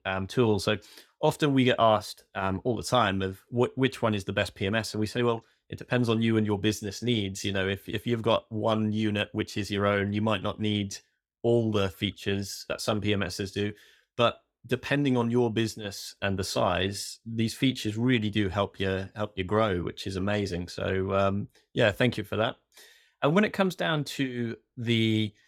um, tool. So often we get asked um, all the time of wh- which one is the best pms and we say well it depends on you and your business needs you know if, if you've got one unit which is your own you might not need all the features that some pms's do but depending on your business and the size these features really do help you help you grow which is amazing so um, yeah thank you for that and when it comes down to the